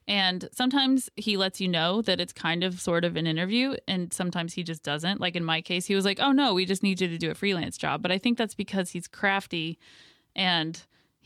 and sometimes he lets you know that it's kind of sort of an interview and sometimes he just doesn't like in my case he was like oh no we just need you to do a freelance job but i think that's because he's crafty and